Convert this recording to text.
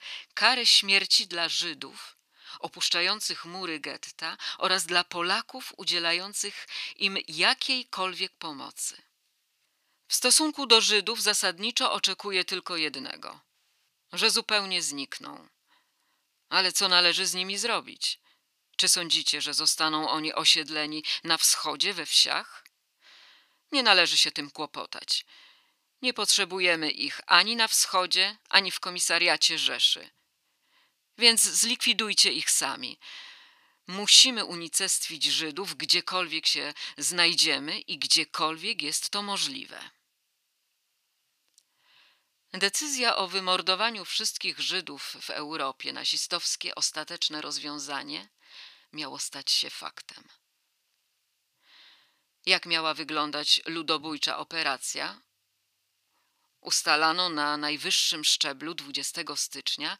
karę śmierci dla Żydów opuszczających mury Getta oraz dla Polaków udzielających im jakiejkolwiek pomocy. W stosunku do Żydów zasadniczo oczekuje tylko jednego: że zupełnie znikną. Ale co należy z nimi zrobić? Czy sądzicie, że zostaną oni osiedleni na wschodzie, we wsiach? Nie należy się tym kłopotać. Nie potrzebujemy ich ani na wschodzie, ani w komisariacie Rzeszy. Więc zlikwidujcie ich sami. Musimy unicestwić Żydów, gdziekolwiek się znajdziemy i gdziekolwiek jest to możliwe. Decyzja o wymordowaniu wszystkich Żydów w Europie nazistowskie ostateczne rozwiązanie miało stać się faktem. Jak miała wyglądać ludobójcza operacja? Ustalano na najwyższym szczeblu 20 stycznia